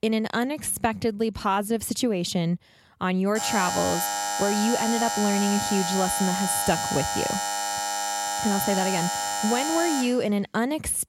in an unexpectedly positive situation on your travels where you ended up learning a huge lesson that has stuck with you? And I'll say that again. When were you in an